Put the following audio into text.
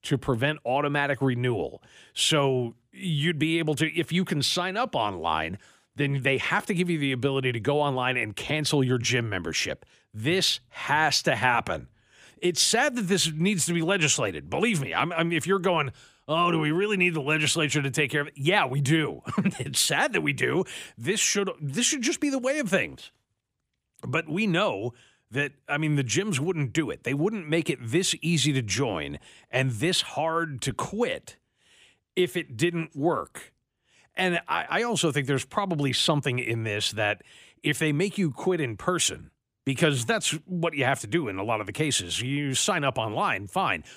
to prevent automatic renewal. So you'd be able to, if you can sign up online, then they have to give you the ability to go online and cancel your gym membership. This has to happen. It's sad that this needs to be legislated. Believe me, I'm. I'm if you're going, oh, do we really need the legislature to take care of it? Yeah, we do. it's sad that we do. This should. This should just be the way of things. But we know. That I mean, the gyms wouldn't do it. They wouldn't make it this easy to join and this hard to quit if it didn't work. And I, I also think there's probably something in this that if they make you quit in person, because that's what you have to do in a lot of the cases. You sign up online, fine,